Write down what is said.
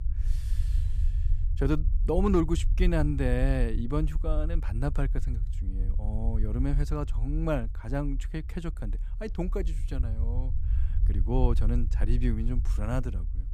저도 너무 놀고 싶긴 한데, 이번 휴가는 반납할까 생각 중이에요. 어, 여름에 회사가 정말 가장 쾌적한데, 아니, 돈까지 주잖아요. 그리고 저는 자리 비움이 좀 불안하더라고요.